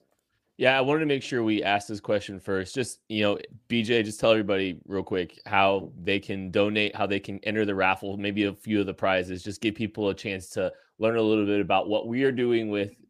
Yeah, I wanted to make sure we asked this question first. Just, you know, BJ, just tell everybody real quick how they can donate, how they can enter the raffle, maybe a few of the prizes, just give people a chance to. Learn a little bit about what we are doing with